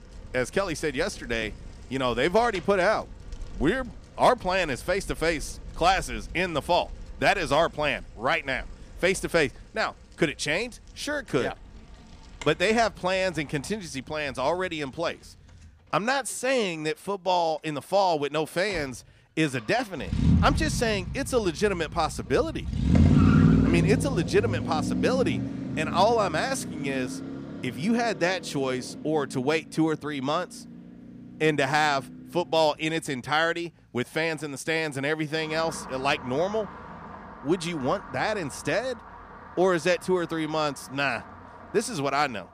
as Kelly said yesterday, you know they've already put out. We're our plan is face to face classes in the fall. That is our plan right now. Face to face. Now could it change? Sure, it could. Yeah. But they have plans and contingency plans already in place. I'm not saying that football in the fall with no fans is a definite. I'm just saying it's a legitimate possibility. I mean, it's a legitimate possibility. And all I'm asking is if you had that choice or to wait two or three months and to have football in its entirety with fans in the stands and everything else like normal, would you want that instead? Or is that two or three months? Nah, this is what I know.